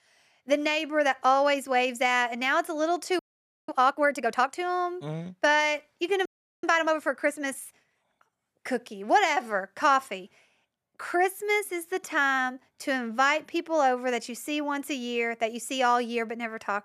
The neighbor that always waves at, and now it's a little too awkward to go talk to them, mm-hmm. but you can invite them over for a Christmas cookie, whatever, coffee. Christmas is the time to invite people over that you see once a year, that you see all year, but never